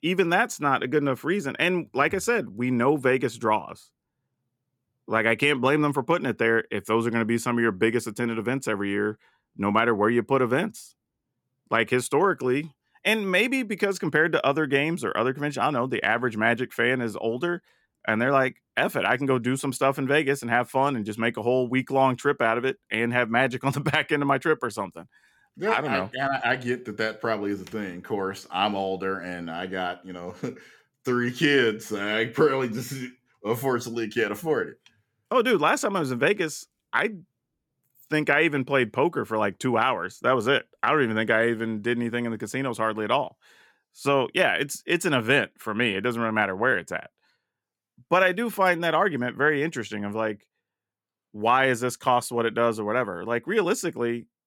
even that's not a good enough reason. And like I said, we know Vegas draws. Like I can't blame them for putting it there if those are going to be some of your biggest attended events every year no matter where you put events, like historically. And maybe because compared to other games or other conventions, I don't know, the average Magic fan is older, and they're like, F it. I can go do some stuff in Vegas and have fun and just make a whole week-long trip out of it and have Magic on the back end of my trip or something. Yeah, I don't know. I, I get that that probably is a thing. Of course, I'm older, and I got, you know, three kids. So I probably just unfortunately can't afford it. Oh, dude, last time I was in Vegas, I think I even played poker for like two hours that was it I don't even think I even did anything in the casinos hardly at all so yeah it's it's an event for me it doesn't really matter where it's at but I do find that argument very interesting of like why is this cost what it does or whatever like realistically